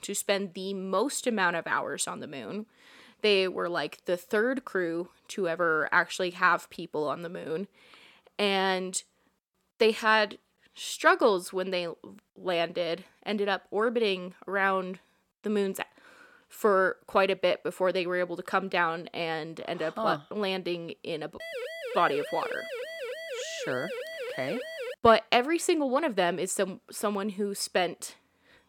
to spend the most amount of hours on the moon. They were like the third crew to ever actually have people on the moon and they had struggles when they landed ended up orbiting around the moon's a- for quite a bit before they were able to come down and uh-huh. end up pl- landing in a b- body of water sure okay but every single one of them is some someone who spent